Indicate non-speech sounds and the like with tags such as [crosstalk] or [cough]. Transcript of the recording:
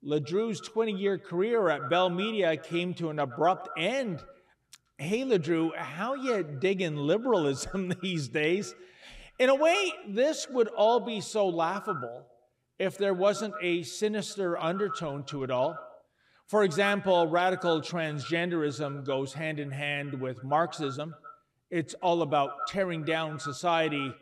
LeDrew's 20 year career at Bell Media came to an abrupt end. Hey, LeDrew, how you dig in liberalism [laughs] these days? In a way, this would all be so laughable if there wasn't a sinister undertone to it all. For example, radical transgenderism goes hand in hand with Marxism. It's all about tearing down society